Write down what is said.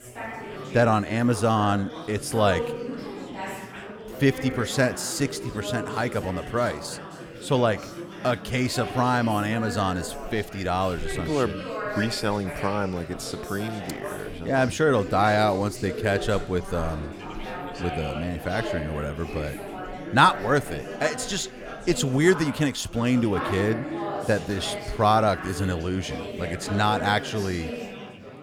that on amazon it's like 50% 60% hike up on the price so like a case of prime on amazon is $50 or something are- Reselling Prime like it's Supreme Gear. Or something. Yeah, I'm sure it'll die out once they catch up with um, with the manufacturing or whatever. But not worth it. It's just it's weird that you can't explain to a kid that this product is an illusion. Like it's not actually